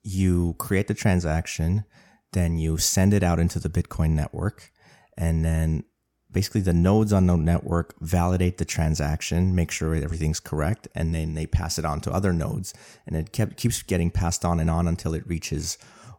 you create the transaction, then you send it out into the Bitcoin network, and then Basically, the nodes on the network validate the transaction, make sure everything's correct, and then they pass it on to other nodes. And it kept, keeps getting passed on and on until it reaches